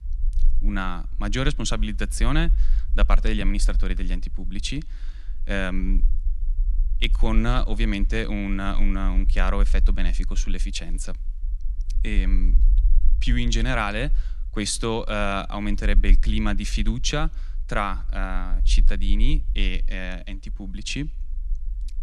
una maggiore responsabilizzazione da parte degli amministratori degli enti pubblici ehm, e con ovviamente un, un, un chiaro effetto benefico sull'efficienza. E, più in generale questo uh, aumenterebbe il clima di fiducia tra uh, cittadini e eh, enti pubblici